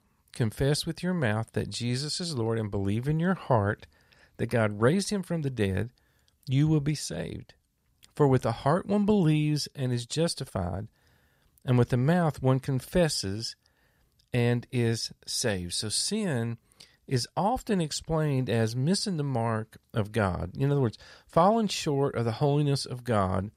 confess with your mouth that Jesus is Lord and believe in your heart that God raised him from the dead, you will be saved. For with the heart one believes and is justified, and with the mouth one confesses and is saved. So sin is often explained as missing the mark of God. In other words, falling short of the holiness of God